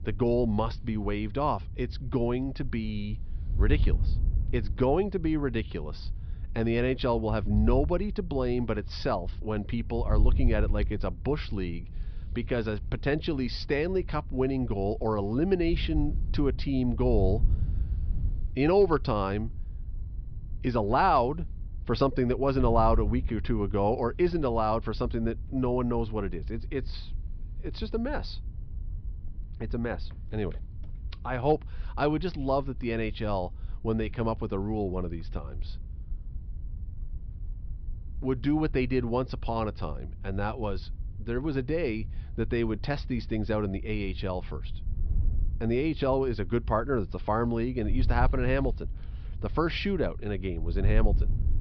The goal must be waved off. It's going to be ridiculous. It's going to be ridiculous. And the NHL will have nobody to blame but itself when people are looking at it like it's a Bush League because a potentially Stanley Cup winning goal or elimination to a team goal in overtime is allowed for something that wasn't allowed a week or two ago or isn't allowed for something that no one knows what it is. It's, it's, it's just a mess it's a mess anyway i hope i would just love that the nhl when they come up with a rule one of these times would do what they did once upon a time and that was there was a day that they would test these things out in the ahl first and the ahl is a good partner that's a farm league and it used to happen in hamilton the first shootout in a game was in hamilton